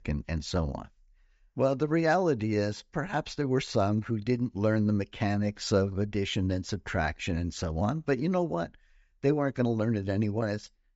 and, and so on. Well, the reality is, perhaps there were some who didn't learn the mechanics of addition and subtraction and so on, but you know what? They weren't going to learn it anyways.